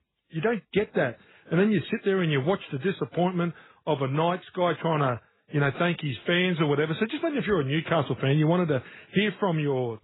you don't get that. And then you sit there and you watch the disappointment of a Knights guy trying to you know, thank his fans or whatever. So just when, if you're a Newcastle fan, you wanted to hear from your